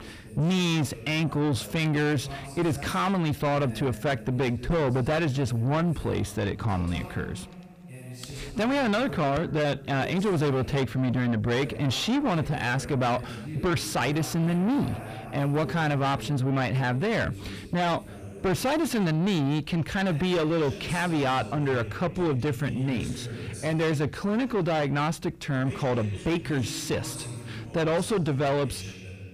knees, ankles, fingers. It is commonly thought of to affect the big toe, but that is just one place that it commonly occurs. Then we had another caller that uh, Angel was able to take for me during the break, and she wanted to ask about bursitis in the knee and what kind of options we might have there. Now, Bursitis in the knee can kind of be a little caveat under a couple of different names, and there's a clinical diagnostic term called a Baker's cyst that also develops